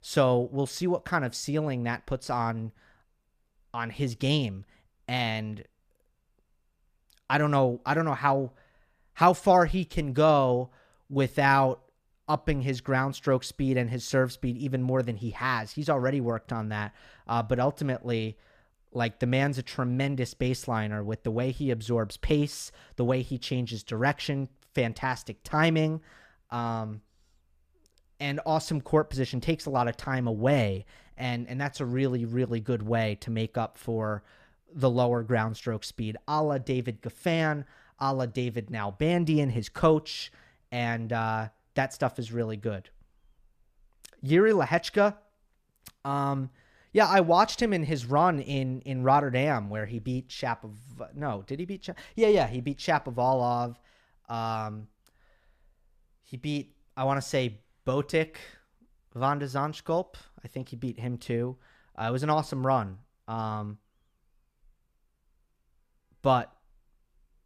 So we'll see what kind of ceiling that puts on on his game. And I don't know, I don't know how how far he can go without upping his ground stroke speed and his serve speed even more than he has. He's already worked on that, uh, but ultimately. Like the man's a tremendous baseliner with the way he absorbs pace, the way he changes direction, fantastic timing, um, and awesome court position, takes a lot of time away, and and that's a really, really good way to make up for the lower ground stroke speed. A la David Gafan, a la David Nalbandian, his coach, and uh that stuff is really good. Yuri Lahetchka. um yeah, I watched him in his run in, in Rotterdam, where he beat Chap no, did he beat Ch- yeah yeah he beat of all of, Um he beat I want to say Botic, Vondasanskulp. I think he beat him too. Uh, it was an awesome run, um, but